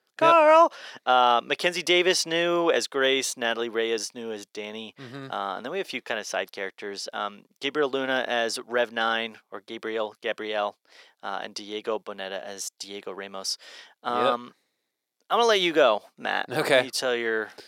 Carl. Yep. Uh, Mackenzie Davis new as Grace, Natalie Reyes new as Danny. Mm-hmm. Uh, and then we have a few kind of side characters um gabriel luna as rev 9 or gabriel gabriel uh, and diego bonetta as diego ramos um, yep. i'm gonna let you go matt okay Can you tell your